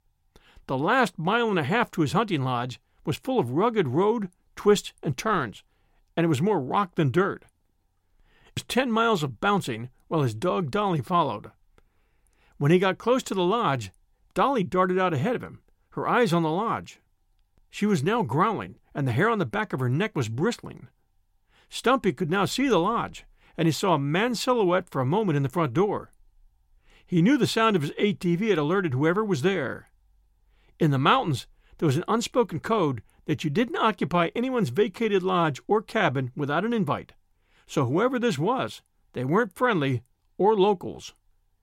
The last mile and a half to his hunting lodge was full of rugged road, twists, and turns, and it was more rock than dirt. Was ten miles of bouncing while his dog Dolly followed. When he got close to the lodge, Dolly darted out ahead of him. Her eyes on the lodge, she was now growling and the hair on the back of her neck was bristling. Stumpy could now see the lodge, and he saw a man's silhouette for a moment in the front door. He knew the sound of his ATV had alerted whoever was there. In the mountains, there was an unspoken code that you didn't occupy anyone's vacated lodge or cabin without an invite. So, whoever this was, they weren't friendly or locals.